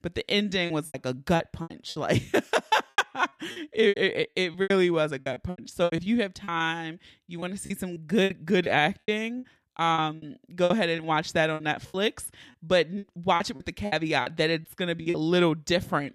but the ending was like a gut punch like it, it it really was a gut punch so if you have time you want to see some good good acting um go ahead and watch that on Netflix but watch it with the caveat that it's going to be a little